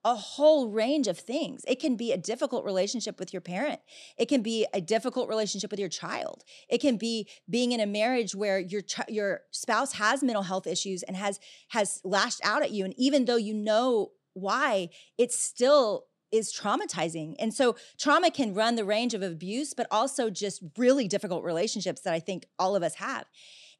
a whole range of things it can be a difficult relationship with your parent it can be a difficult relationship with your child it can be being in a marriage where your your spouse has mental health issues and has has lashed out at you and even though you know why it still is traumatizing and so trauma can run the range of abuse but also just really difficult relationships that i think all of us have